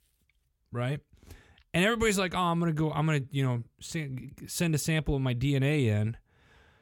right? And everybody's like, Oh, I'm gonna go, I'm gonna you know, send a sample of my DNA in